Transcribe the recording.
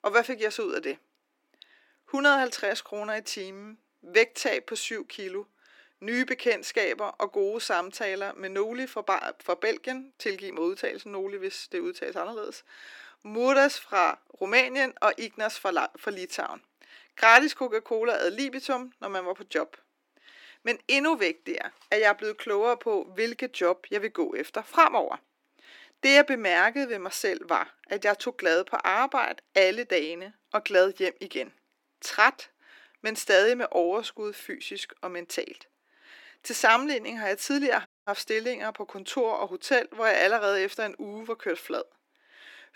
Og hvad fik jeg så ud af det? 150 kroner i timen, vægttab på 7 kilo, nye bekendtskaber og gode samtaler med Noli fra ba- Belgien, tilgiv med udtalelsen Noli, hvis det udtales anderledes, Murdas fra Rumænien og Ignas fra La- for Litauen. Gratis Coca-Cola ad libitum, når man var på job. Men endnu vigtigere, at jeg er blevet klogere på, hvilke job jeg vil gå efter fremover. Det jeg bemærkede ved mig selv var, at jeg tog glade på arbejde alle dagene og glad hjem igen. Træt, men stadig med overskud fysisk og mentalt. Til sammenligning har jeg tidligere haft stillinger på kontor og hotel, hvor jeg allerede efter en uge var kørt flad.